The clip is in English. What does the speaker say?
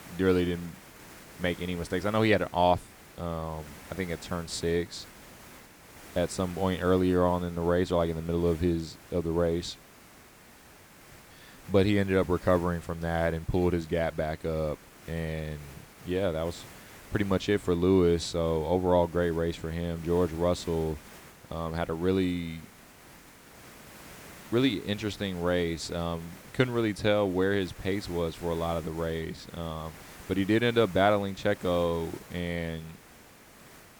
really didn't make any mistakes i know he had an off um, i think at turn six at some point earlier on in the race, or like in the middle of his of the race, but he ended up recovering from that and pulled his gap back up. And yeah, that was pretty much it for Lewis. So overall, great race for him. George Russell um, had a really, really interesting race. Um, couldn't really tell where his pace was for a lot of the race, um, but he did end up battling Checo and